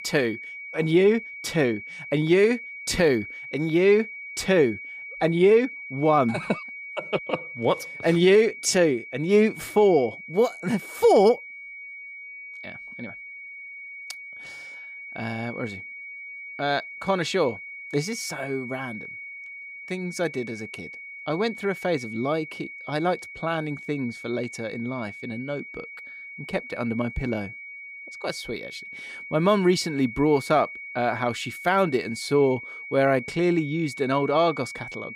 Two. And you? Two. And you? Two. And you? Two. And you? One. what? And you? Two. And you? Four. What? Four? Yeah, anyway. uh, Where is he? Uh, Connor Shaw. This is so random. Things I did as a kid. I went through a phase of like, I liked planning things for later in life in a notebook and kept it under my pillow. That's quite sweet, actually. My mum recently brought up uh, how she found it and saw where I clearly used an old Argos